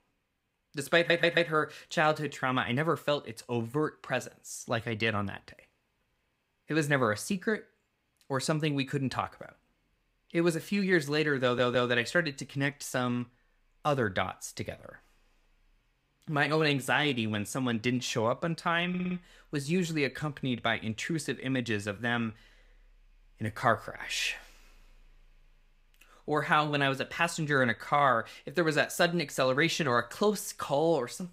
Despite her childhood trauma, I never felt its overt presence like I did on that day. It was never a secret or something we couldn't talk about. It was a few years later, though, that I started to connect some other dots together. My own anxiety when someone didn't show up on time was usually accompanied by intrusive images of them in a car crash. Or, how when I was a passenger in a car, if there was a sudden acceleration or a close call or